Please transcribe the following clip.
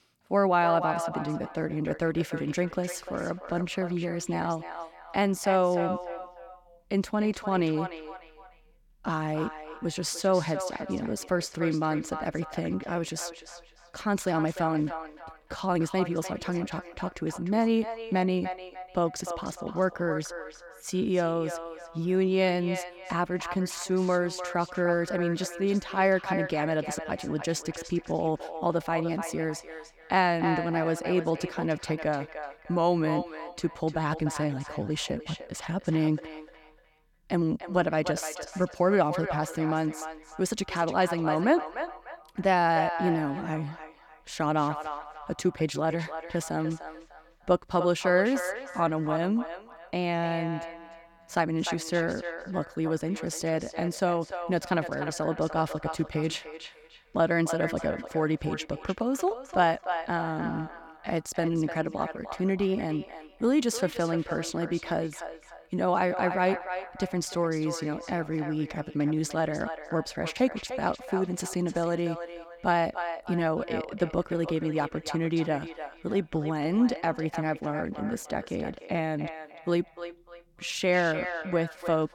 for a while. I've obviously been doing the 30 under 30 food and drink list for a bunch of years now. And so in 2020, I was just so heads down, you know, those first three months of everything, I was just constantly on my phone calling as many people so I talking to talk, talk to as many, many folks as possible workers, CEOs, unions, average consumers, truckers, I mean just the entire kind of gamut of the supply chain logistics people, all the financiers. And when I was able to kind of take a moment to pull back and say, like, holy shit, what is happening? And what have I just reported on for the past three months, it was such a catalyzing moment that you know i shot off a two-page letter to some book publishers on a whim and simon and schuster luckily was interested and so you know it's kind of rare to sell a book off like a two-page letter instead of like a 40-page book proposal but um it's been an incredible opportunity and really just fulfilling personally because you know i, I write Different stories, you know. Every week, I have my newsletter, Warps Fresh Take, which is about food and sustainability. But you know, it, the book really gave me the opportunity to really blend everything I've learned in this decade and really share with